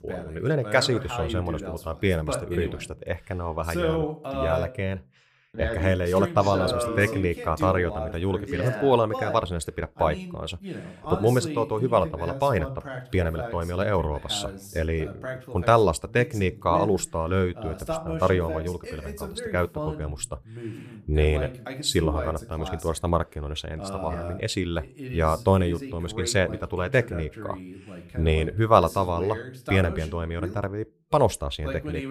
niin yleinen käsitys on semmoinen, jos puhutaan pienemmästä yrityksestä, että ehkä ne on vähän jäänyt jälkeen. Ehkä heille ei ole tavallaan semmoista tekniikkaa tarjota, mitä julkipilven puolella, on, mikä ei varsinaisesti pidä paikkaansa. Mutta mun mielestä tuo hyvällä tavalla painetta pienemmille toimijoille Euroopassa. Eli kun tällaista tekniikkaa, alustaa löytyy, että pystytään tarjoamaan julkipilven kaltaista käyttökokemusta, niin silloinhan kannattaa myöskin tuoda sitä markkinoinnissa entistä vahvemmin esille. Ja toinen juttu on myöskin se, että mitä tulee tekniikkaa. Niin hyvällä tavalla pienempien toimijoiden tarvii panostaa siihen